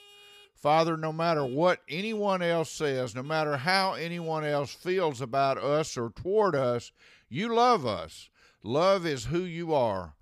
Father, no matter what anyone else says, no matter how anyone else feels about us or toward us, you love us. Love is who you are.